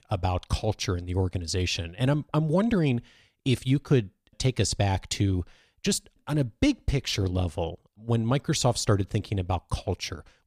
about culture in the organization and I'm, I'm wondering if you could take us back to just on a big picture level when microsoft started thinking about culture